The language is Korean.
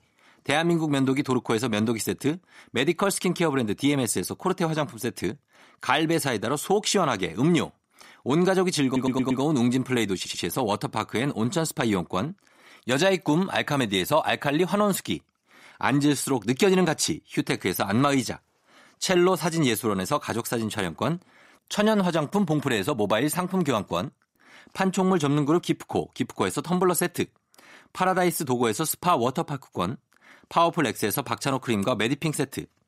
대한민국 면도기 도르코에서 면도기 세트. 메디컬 스킨케어 브랜드 DMS에서 코르테 화장품 세트. 갈베 사이다로 소옥 시원하게 음료. 온 가족이 즐거운 웅진 플레이 도시에서 워터파크엔 온천 스파 이용권. 여자의 꿈, 알카메디에서 알칼리 환원수기. 앉을수록 느껴지는 가치, 휴테크에서 안마의자. 첼로 사진예술원에서 가족사진촬영권. 천연화장품 봉프레에서 모바일 상품교환권. 판촉물 접는 그룹 기프코, 기프코에서 텀블러 세트. 파라다이스 도고에서 스파 워터파크권. 파워풀 엑스에서 박찬호 크림과 메디핑 세트.